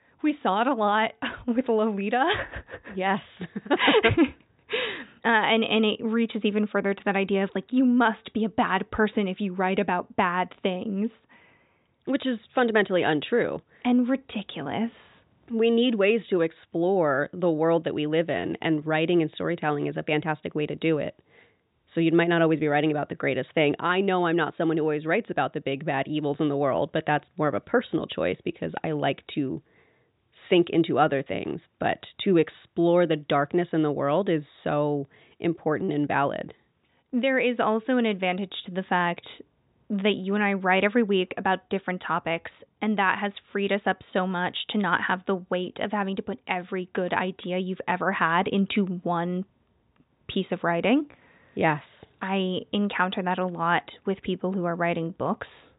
We saw it a lot with Lolita. Yes. Uh, and and it reaches even further to that idea of like you must be a bad person if you write about bad things, which is fundamentally untrue and ridiculous. We need ways to explore the world that we live in, and writing and storytelling is a fantastic way to do it. So you might not always be writing about the greatest thing. I know I'm not someone who always writes about the big bad evils in the world, but that's more of a personal choice because I like to. Sink into other things, but to explore the darkness in the world is so important and valid. There is also an advantage to the fact that you and I write every week about different topics, and that has freed us up so much to not have the weight of having to put every good idea you've ever had into one piece of writing. Yes. I encounter that a lot with people who are writing books